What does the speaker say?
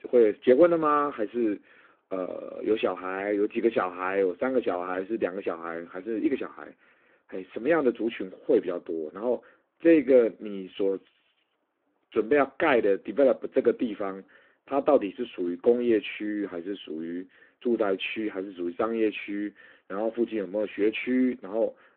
会结婚了吗？还是呃有小孩？有几个小孩？有三个小孩？是两个小孩？还是一个小孩？哎，什么样的族群会比较多？然后这个你所准备要盖的 develop 这个地方，它到底是属于工业区，还是属于住宅区，还是属于商业区？然后附近有没有学区？然后